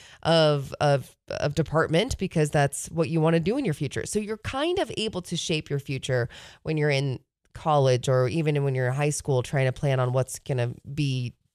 of, of of department because that's what you want to do in your future. So you're kind of able to shape your future when you're in college or even when you're in high school, trying to plan on what's gonna be